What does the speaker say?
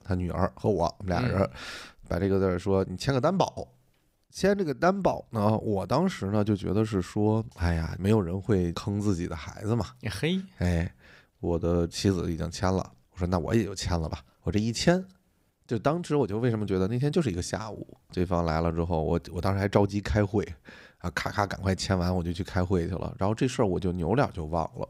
，他女儿和我，我们俩人、嗯、把这个字说，你签个担保，签这个担保呢，我当时呢就觉得是说，哎呀，没有人会坑自己的孩子嘛。你、啊、嘿，哎，我的妻子已经签了，我说那我也就签了吧，我这一签。就当时我就为什么觉得那天就是一个下午，对方来了之后，我我当时还着急开会，啊，咔咔赶快签完我就去开会去了，然后这事儿我就扭脸就忘